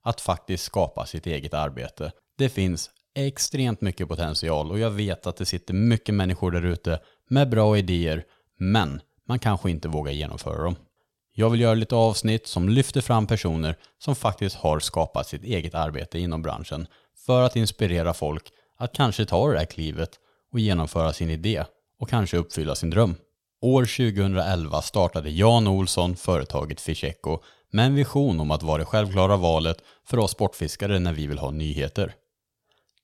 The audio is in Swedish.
att faktiskt skapa sitt eget arbete. Det finns extremt mycket potential och jag vet att det sitter mycket människor där ute med bra idéer men man kanske inte vågar genomföra dem. Jag vill göra lite avsnitt som lyfter fram personer som faktiskt har skapat sitt eget arbete inom branschen för att inspirera folk att kanske ta det där klivet och genomföra sin idé och kanske uppfylla sin dröm. År 2011 startade Jan Olsson företaget Fischeko med en vision om att vara det självklara valet för oss sportfiskare när vi vill ha nyheter.